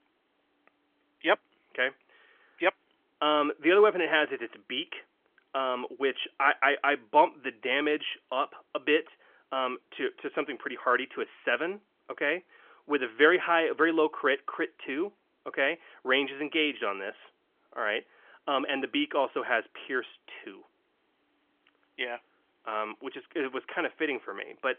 Yep. Okay. Um, the other weapon it has is its beak, um, which I, I, I bumped the damage up a bit um, to, to something pretty hardy to a seven, okay? With a very high, a very low crit, crit two, okay? Range is engaged on this, all right? Um, and the beak also has pierce two. Yeah. Um, which is, it was kind of fitting for me. But